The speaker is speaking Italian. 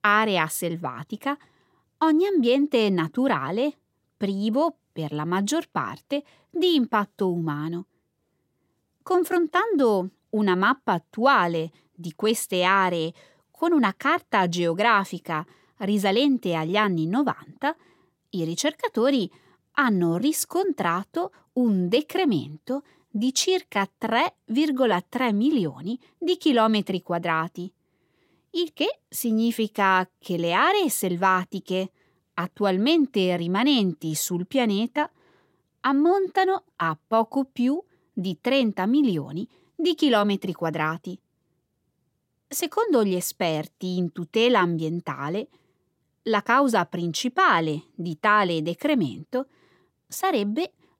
area selvatica ogni ambiente naturale privo per la maggior parte di impatto umano. Confrontando una mappa attuale di queste aree con una carta geografica risalente agli anni 90, i ricercatori hanno riscontrato un decremento di circa 3,3 milioni di chilometri quadrati, il che significa che le aree selvatiche attualmente rimanenti sul pianeta ammontano a poco più di 30 milioni di chilometri quadrati. Secondo gli esperti in tutela ambientale, la causa principale di tale decremento sarebbe